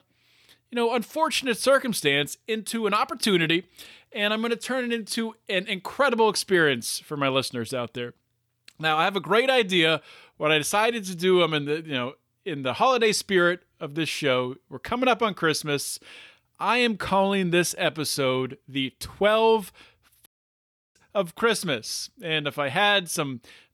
you know, unfortunate circumstance into an opportunity. And I'm going to turn it into an incredible experience for my listeners out there. Now I have a great idea. What I decided to do, I'm in the, you know, in the holiday spirit of this show. We're coming up on Christmas. I am calling this episode the Twelve felonies of christmas and if i had some